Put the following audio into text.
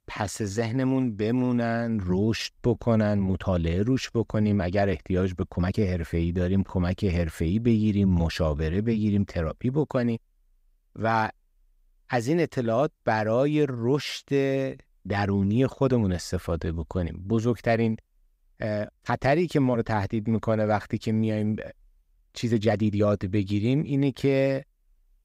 پس ذهنمون بمونن رشد بکنن مطالعه روش بکنیم اگر احتیاج به کمک حرفه داریم کمک حرفه بگیریم مشاوره بگیریم تراپی بکنیم و از این اطلاعات برای رشد درونی خودمون استفاده بکنیم بزرگترین خطری که ما رو تهدید میکنه وقتی که میایم چیز جدید یاد بگیریم اینه